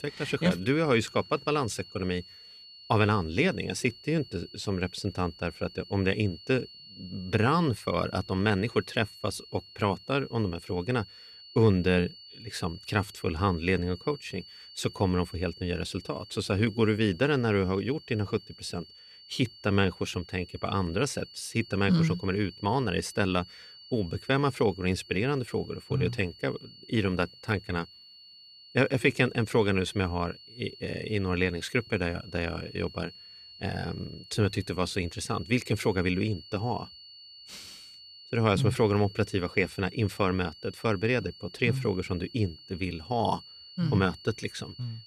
sig själv. Yes. Du har ju skapat balansekonomi av en anledning. Jag sitter ju inte som representant där för att det, om det inte brann för att om människor träffas och pratar om de här frågorna under liksom kraftfull handledning och coaching så kommer de få helt nya resultat. Så, så här, Hur går du vidare när du har gjort dina 70 Hitta människor som tänker på andra sätt. Hitta människor mm. som kommer utmana dig, ställa obekväma frågor och inspirerande frågor och få mm. dig att tänka i de där tankarna. Jag fick en, en fråga nu som jag har i, i några ledningsgrupper där jag, där jag jobbar som jag tyckte var så intressant. Vilken fråga vill du inte ha? Så det har jag mm. som en fråga de operativa cheferna inför mötet. Förbered dig på tre mm. frågor som du inte vill ha på mm. mötet. Liksom. Mm.